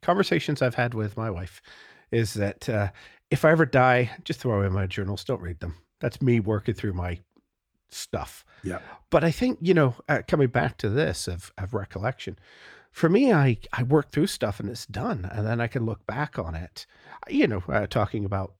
conversations I've had with my wife, is that uh, if I ever die, just throw away my journals, don't read them. That's me working through my stuff yeah but i think you know uh, coming back to this of, of recollection for me I, I work through stuff and it's done and then i can look back on it you know uh, talking about